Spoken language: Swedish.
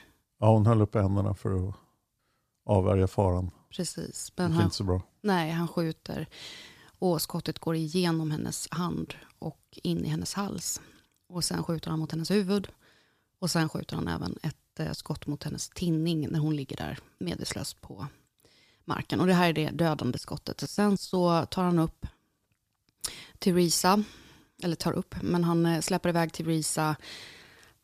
Ja, hon höll upp i händerna för att avvärja faran. Precis. Men det gick inte han... så bra. Nej, han skjuter. Och skottet går igenom hennes hand och in i hennes hals. Och sen skjuter han mot hennes huvud. Och sen skjuter han även ett skott mot hennes tinning när hon ligger där medvetslös på marken. Och det här är det dödande skottet. Och sen så tar han upp Theresa, Eller tar upp, men han släpper iväg Teresa.